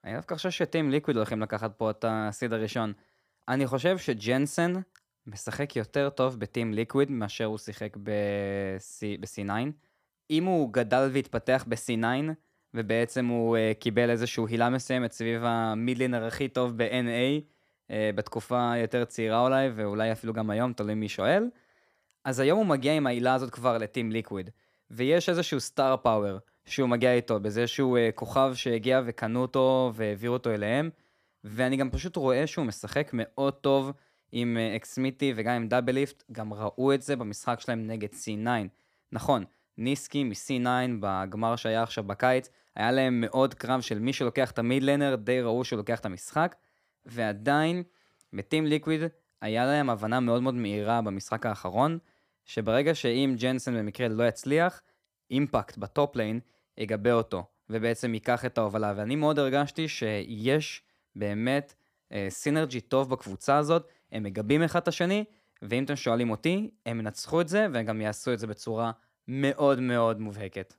אני דווקא חושב שטים ליקוויד הולכים לקחת פה את הסיד הראשון. אני חושב שג'נסן משחק יותר טוב בטים ליקוויד מאשר הוא שיחק ב-C9. אם הוא גדל והתפתח ב-C9, ובעצם הוא קיבל איזשהו הילה מסוימת סביב המידלין הכי טוב ב-NA, בתקופה יותר צעירה אולי, ואולי אפילו גם היום, תלוי מי שואל. אז היום הוא מגיע עם העילה הזאת כבר לטים ליקוויד, ויש איזשהו סטאר פאוור שהוא מגיע איתו, באיזשהו uh, כוכב שהגיע וקנו אותו והעבירו אותו אליהם, ואני גם פשוט רואה שהוא משחק מאוד טוב עם אקסמיטי uh, וגם עם דאבל ליפט, גם ראו את זה במשחק שלהם נגד C9. נכון, ניסקי מ-C9 בגמר שהיה עכשיו בקיץ, היה להם מאוד קרב של מי שלוקח תמיד לנר, די ראו שהוא לוקח את המשחק, ועדיין, בטים ליקוויד היה להם הבנה מאוד מאוד מהירה במשחק האחרון, שברגע שאם ג'נסן במקרה לא יצליח, אימפקט בטופליין יגבה אותו, ובעצם ייקח את ההובלה. ואני מאוד הרגשתי שיש באמת אה, סינרג'י טוב בקבוצה הזאת, הם מגבים אחד את השני, ואם אתם שואלים אותי, הם ינצחו את זה, והם גם יעשו את זה בצורה מאוד מאוד מובהקת.